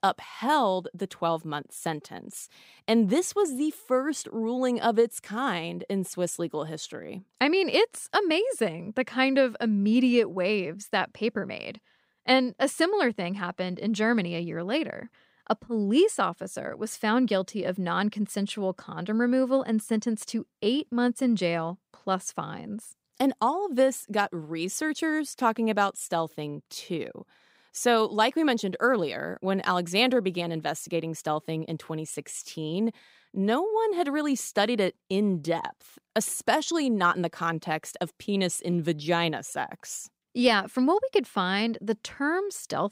upheld the 12 month sentence. And this was the first ruling of its kind in Swiss legal history. I mean, it's amazing the kind of immediate waves that paper made. And a similar thing happened in Germany a year later. A police officer was found guilty of non consensual condom removal and sentenced to eight months in jail plus fines. And all of this got researchers talking about stealthing too. So, like we mentioned earlier, when Alexander began investigating stealthing in 2016, no one had really studied it in depth, especially not in the context of penis in vagina sex. Yeah, from what we could find, the term